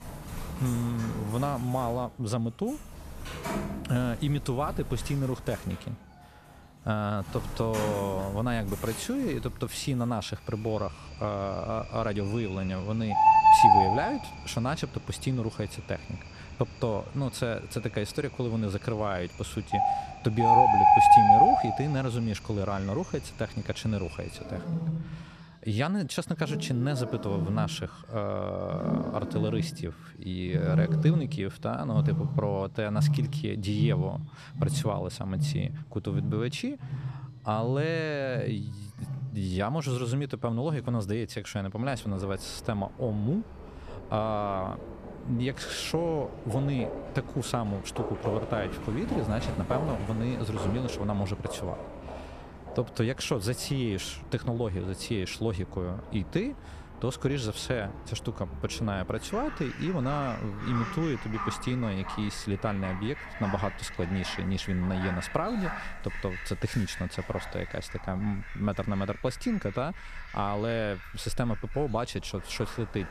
вона мала за мету імітувати постійний рух техніки. Тобто вона якби працює, і тобто, всі на наших приборах а, а, а радіовиявлення вони всі виявляють, що начебто постійно рухається техніка. Тобто, ну, це, це така історія, коли вони закривають, по суті, тобі роблять постійний рух, і ти не розумієш, коли реально рухається техніка чи не рухається техніка. Я, чесно кажучи, не запитував наших артилеристів і реактивників, та, ну, типу, про те, наскільки дієво працювали саме ці кутовідбивачі, але я можу зрозуміти певну логіку. Вона здається, якщо я не помиляюсь, вона називається система ОМУ. Якщо вони таку саму штуку провертають в повітрі, значить, напевно, вони зрозуміли, що вона може працювати. Тобто, якщо за цією ж технологією, за цією ж логікою йти. То, скоріш за все, ця штука починає працювати, і вона імітує тобі постійно якийсь літальний об'єкт набагато складніший, ніж він є насправді. Тобто, це технічно, це просто якась така метр на метр пластинка. Але система ППО бачить, що щось